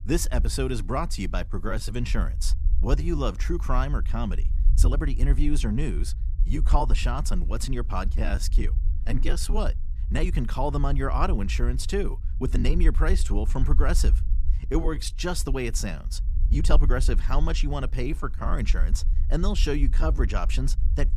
This episode is brought to you by Progressive Insurance. Whether you love true crime or comedy, celebrity interviews or news, you call the shots on what's in your podcast queue. And guess what? Now you can call them on your auto insurance too with the Name Your Price tool from Progressive. It works just the way it sounds. You tell Progressive how much you want to pay for car insurance, and they'll show you coverage options that